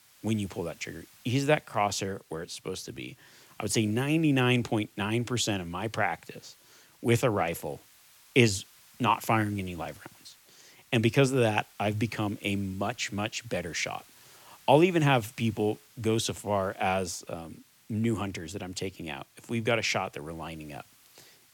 when you pull that trigger. Is that crosshair where it's supposed to be? I would say 99.9% of my practice with a rifle is not firing any live rounds. And because of that, I've become a much, much better shot. I'll even have people go so far as um, new hunters that I'm taking out. If we've got a shot that we're lining up,